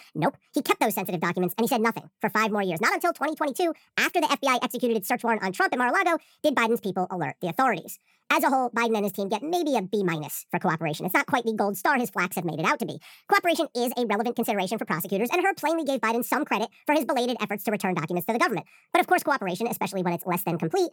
Nope. He kept those sensitive documents and he said nothing for 5 more years. Not until 2022, after the FBI executed its search warrant on Trump at Mar-a-Lago, did Biden's people alert the authorities. As a whole, Biden and his team get maybe a B minus for cooperation. It's not quite the gold star his flacks have made it out to be. Cooperation is a relevant consideration for prosecutors, and her plainly gave Biden some credit for his belated efforts to return documents to the government. But of course, cooperation, especially when it's less than complete,